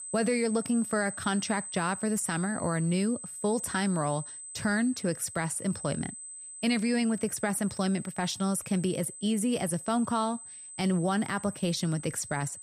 Whether you're looking for a contract job for the summer or a new full time role, turn to Express Employment. Interviewing with Express Employment professionals can be as easy as a phone call, and one application with Express